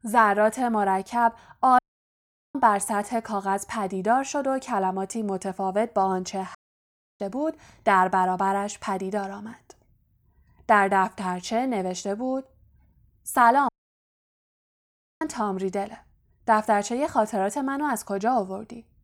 ذرات مرکب آرام آرام بر سطح کاغذ پدیدار شد و کلماتی متفاوت با آنچه هری نوشته بود در برابرش پدیدار آمد. در دفترچه نوشته بود سلام من تام ریدله دفترچه ی خاطرات منو از کجا آوردی؟